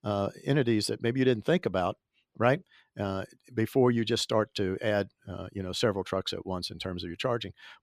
uh, entities that maybe you didn't think about right uh, before you just start to add uh, you know several trucks at once in terms of your charging